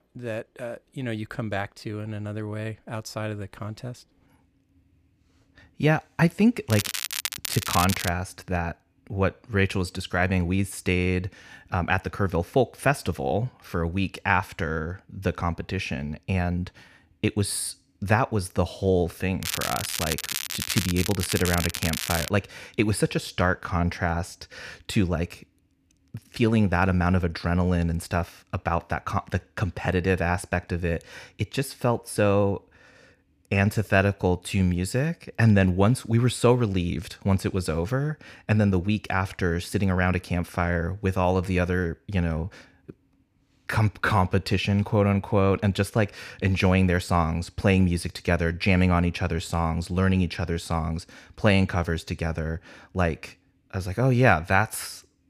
that, uh, you know, you come back to in another way outside of the contest. Yeah. I think like to contrast that, what Rachel was describing, we stayed um, at the Kerrville Folk Festival for a week after the competition and it was, that was the whole thing for us, like to, to be able to sit around a campfire. Like, it was such a stark contrast to like feeling that amount of adrenaline and stuff about that, comp- the competitive aspect of it. It just felt so antithetical to music. And then once we were so relieved once it was over, and then the week after, sitting around a campfire with all of the other, you know, competition quote unquote and just like enjoying their songs playing music together jamming on each other's songs learning each other's songs playing covers together like I was like oh yeah that's